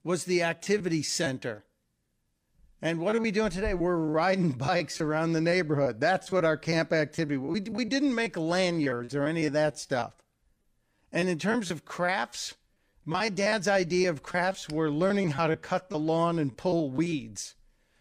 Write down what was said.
was the activity center. And what are we doing today? We're riding bikes around the neighborhood. That's what our camp activity was. We, we didn't make lanyards or any of that stuff. And in terms of crafts, my dad's idea of crafts were learning how to cut the lawn and pull weeds,